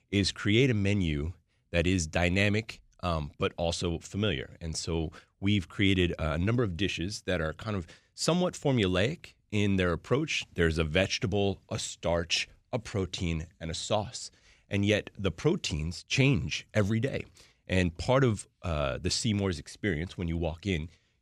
is create a menu that is dynamic, um, but also familiar. And so we've created a number of dishes that are kind of somewhat formulaic in their approach there's a vegetable a starch a protein and a sauce and yet the proteins change every day and part of uh, the seymour's experience when you walk in